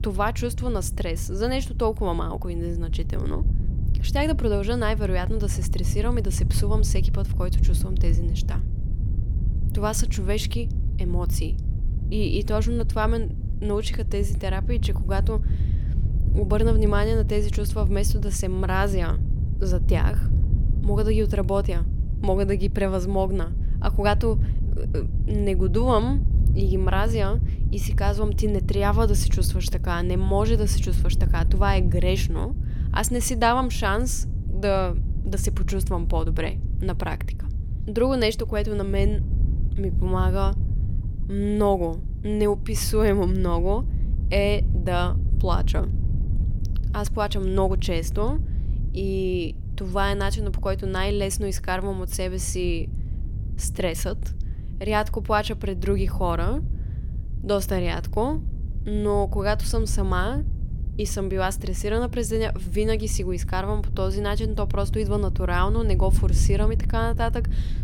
това чувство на стрес за нещо толкова малко и незначително, щях да продължа най-вероятно да се стресирам и да се псувам всеки път, в който чувствам тези неща. Това са човешки емоции. И, и точно на това ме научиха тези терапии, че когато обърна внимание на тези чувства, вместо да се мразя за тях, мога да ги отработя. Мога да ги превъзмогна. А когато негодувам, и ги мразя и си казвам, ти не трябва да се чувстваш така, не може да се чувстваш така, това е грешно, аз не си давам шанс да, да, се почувствам по-добре на практика. Друго нещо, което на мен ми помага много, неописуемо много, е да плача. Аз плачам много често и това е начинът, по който най-лесно изкарвам от себе си стресът, рядко плача пред други хора, доста рядко, но когато съм сама и съм била стресирана през деня, винаги си го изкарвам по този начин, то просто идва натурално, не го форсирам и така нататък,